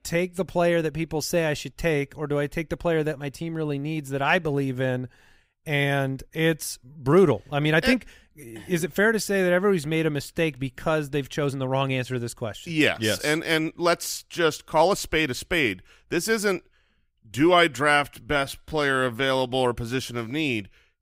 take the player that people say I should take or do I take the player that my team really needs that I believe in and it's brutal. I mean I think and, is it fair to say that everybody's made a mistake because they've chosen the wrong answer to this question. Yes. yes. And and let's just call a spade a spade. This isn't do I draft best player available or position of need.